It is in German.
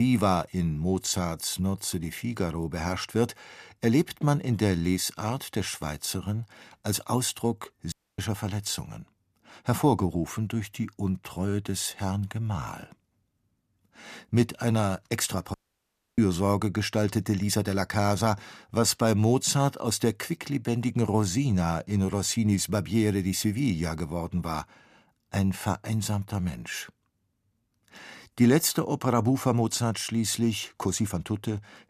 in Mozarts Nozze di Figaro beherrscht wird, erlebt man in der Lesart der Schweizerin als Ausdruck seelischer Verletzungen, hervorgerufen durch die Untreue des Herrn Gemahl. Mit einer Extraportion Fürsorge gestaltete Lisa della Casa, was bei Mozart aus der quicklebendigen Rosina in Rossinis Barbiere di Sevilla geworden war, ein vereinsamter Mensch. Die letzte Opera Bufa Mozart schließlich Così fan tutte